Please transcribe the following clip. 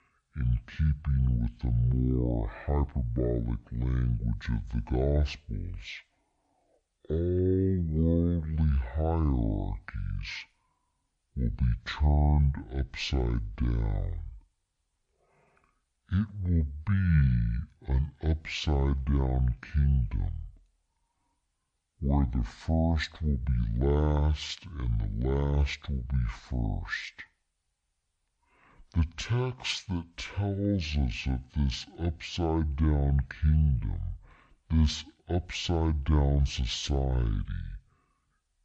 in keeping with the more hyperbolic language of the gospels all worldly hierarchies will be turned upside down it will be an upside-down kingdom where the first will be last and the last will be first the text that tells us of this upside down kingdom, this upside down society,